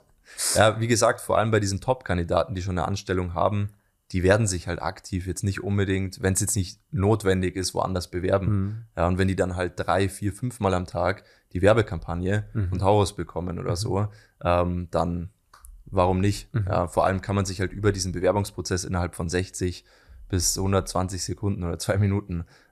Ja, wie gesagt, vor allem bei diesen Top Kandidaten, die schon eine Anstellung haben, die werden sich halt aktiv jetzt nicht unbedingt, wenn es jetzt nicht notwendig ist, woanders bewerben. Mhm. Ja, und wenn die dann halt drei, vier, fünf mal am Tag die Werbekampagne mhm. und Haus bekommen oder mhm. so, ähm, dann warum nicht? Mhm. Ja, vor allem kann man sich halt über diesen Bewerbungsprozess innerhalb von 60 bis 120 Sekunden oder zwei Minuten